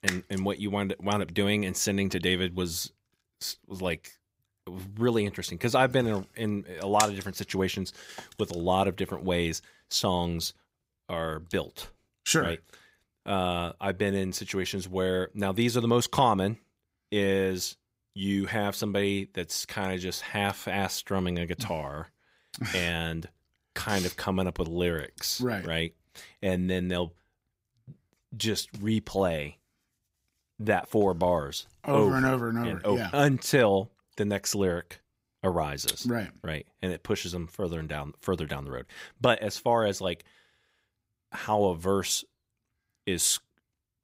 and, and what you wound up doing and sending to David was, was like, was really interesting. Because I've been in a, in a lot of different situations with a lot of different ways songs are built. Sure. Right? Uh, I've been in situations where – now, these are the most common, is you have somebody that's kind of just half ass strumming a guitar and kind of coming up with lyrics. Right. Right. And then they'll just replay that four bars over, over and over and over, and over yeah. until the next lyric arises, right? Right, and it pushes them further and down further down the road. But as far as like how a verse is